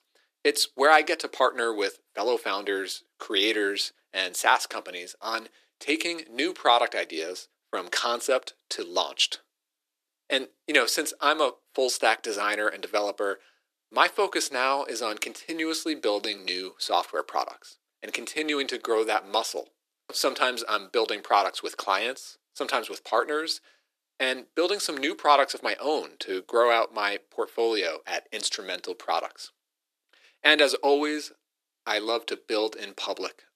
It's where i get to partner with fellow founders, creators and SaaS companies on taking new product ideas from concept to launched. And you know, since i'm a full stack designer and developer, my focus now is on continuously building new software products and continuing to grow that muscle. Sometimes i'm building products with clients, sometimes with partners, and building some new products of my own to grow out my portfolio at instrumental products and as always i love to build in public